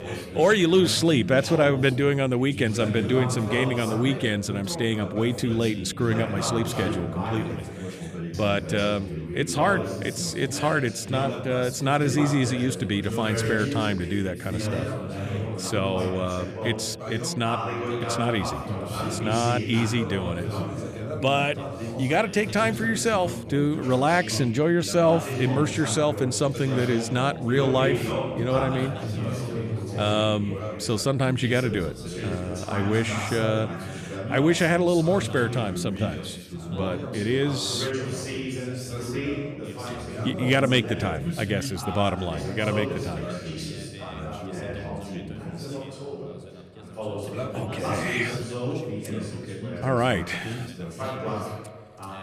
Or you lose sleep. That's what I've been doing on the weekends. I've been doing some gaming on the weekends and I'm staying up way too late and screwing up my sleep schedule completely. But um, it's hard. It's, it's hard. It's not, uh, it's not as easy as it used to be to find spare time to do that kind of stuff. So uh, it's, it's, not, it's not easy. It's not easy doing it. But you got to take time for yourself to relax, enjoy yourself, immerse yourself in something that is not real life. You know what I mean? Um. So sometimes you got to do it. Uh, I wish. Uh, I wish I had a little more spare time. Sometimes, but it is. Y- you got to make the time. I guess is the bottom line. You got to make the time. Okay. All right.